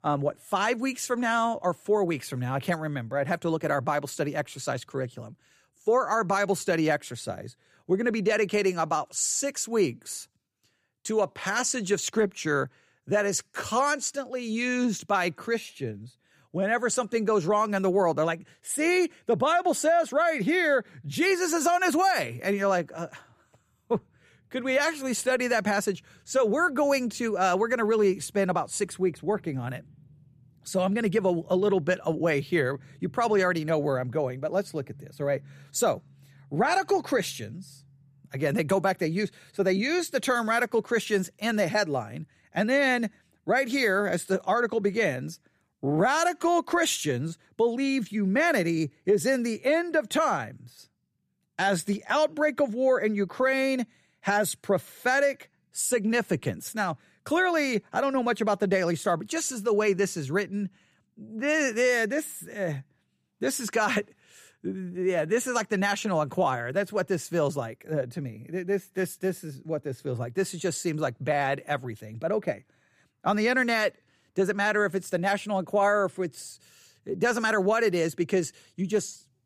Um, what, five weeks from now or four weeks from now? I can't remember. I'd have to look at our Bible study exercise curriculum. For our Bible study exercise, we're going to be dedicating about six weeks to a passage of Scripture that is constantly used by Christians whenever something goes wrong in the world they're like see the bible says right here jesus is on his way and you're like uh, could we actually study that passage so we're going to uh, we're going to really spend about six weeks working on it so i'm going to give a, a little bit away here you probably already know where i'm going but let's look at this all right so radical christians again they go back they use so they use the term radical christians in the headline and then right here as the article begins Radical Christians believe humanity is in the end of times, as the outbreak of war in Ukraine has prophetic significance. Now, clearly, I don't know much about the Daily Star, but just as the way this is written, this this, this has got yeah, this is like the National Enquirer. That's what this feels like to me. This this this is what this feels like. This is just seems like bad everything. But okay, on the internet. Does it matter if it's the National Enquirer or if it's, it doesn't matter what it is because you just